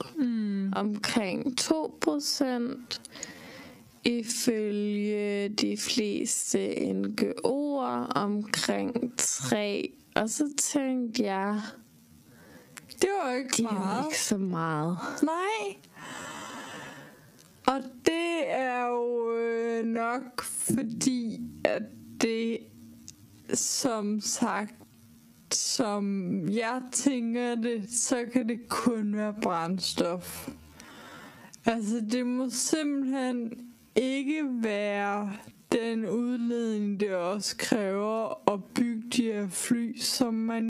mm. omkring 2%, ifølge de fleste NGO'er omkring 3%, og så tænkte jeg... Det er jo ikke, de ikke så meget. Nej, og det er jo nok fordi, at det som sagt, som jeg tænker det, så kan det kun være brændstof. Altså det må simpelthen ikke være den udledning, det også kræver at bygge de her fly, som man